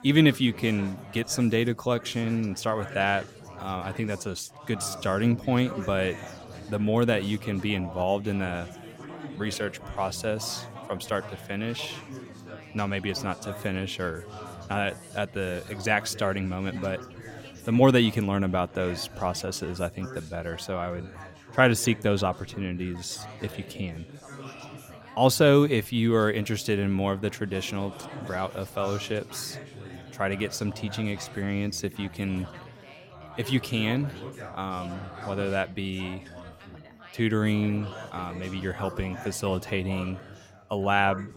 even if you can get some data collection and start with that uh, i think that's a good starting point but the more that you can be involved in the research process from start to finish, now maybe it's not to finish or not at, at the exact starting moment, but the more that you can learn about those processes, I think the better. So I would try to seek those opportunities if you can. Also, if you are interested in more of the traditional t- route of fellowships, try to get some teaching experience if you can if you can, um, whether that be tutoring, um, maybe you're helping facilitating a lab